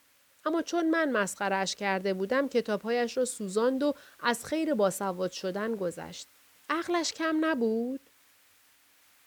اما چون من مسخرش کرده بودم کتابهایش رو سوزاند و از خیر باسواد شدن گذشت. عقلش کم نبود؟